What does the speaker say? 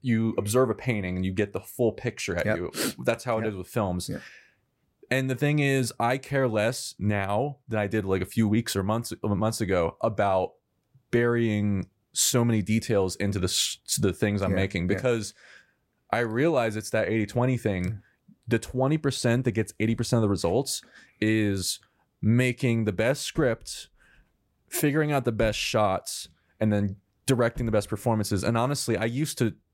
you observe a painting and you get the full picture at yep. you. That's how it yep. is with films. Yep. And the thing is, I care less now than I did like a few weeks or months months ago about burying so many details into the the things I'm yep. making because yep. I realize it's that eighty twenty thing. The 20% that gets 80% of the results is making the best script, figuring out the best shots, and then directing the best performances. And honestly, I used to